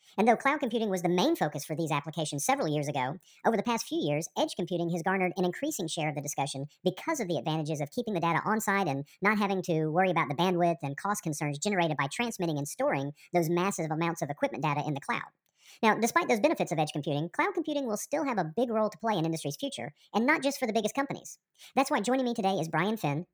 And though cloud computing was the main focus for these applications several years ago, over the past few years, edge computing has garnered an increasing share of the discussion because of the advantages of keeping the data on site and not having to worry about the bandwidth and cost concerns generated by transmitting and storing those massive amounts of equipment data in the cloud. Now, despite those benefits of edge computing, cloud computing will still have a big role to play in industry's future, and not just for the biggest companies. That's why joining me today is Brian Finn,